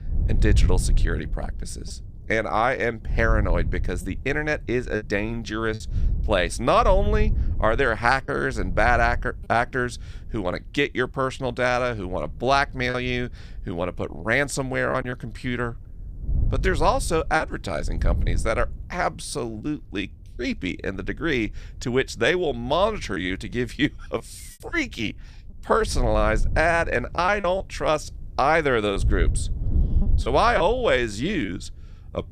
and digital security practices. And I am paranoid because the internet is a dangerous place. Not only are there hackers and bad actor- actors who want to get your personal data, who want to blackmail you, who want to put ransomware on your computer, but there's also advertising companies that are absolutely crazy. Creepy in the degree to which they will monitor you to give you a freaky personalized ad. And I don't trust either of those groups. So I always use a